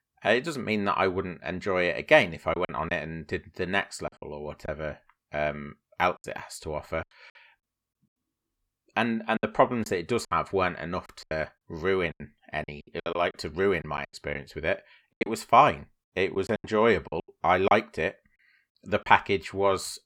it doesn't mean that I wouldn't enjoy it again if I went on it and did the next level or whatever um, else it has to offer. And and the problems that it does have weren't enough to ruin any like to ruin my experience with it. It was fine. It was enjoyable. I liked it. The package was